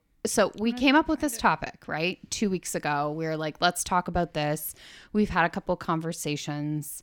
so we came up with this topic right two weeks ago we were like let's talk about this we've had a couple conversations